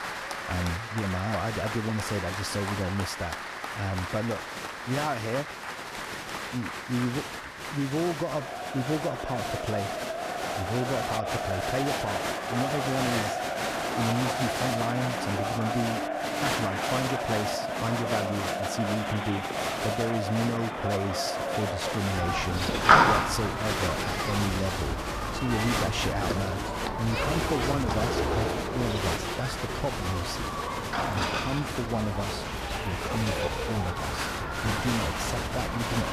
um yeah man I, I did want to say that just so we don't miss that um but look we out here you've, we've all got a we've all got a part to play we've all got a part to play play your part not everyone is you know needs to be front line some people gonna be back line find your place find your value and see what you can do but there is no place for discrimination whatsoever at any level just need to root that shit out man when you come for one of us you come for all of us that's the problem you see when you come for one of us you are coming for all of us we do not accept that we do not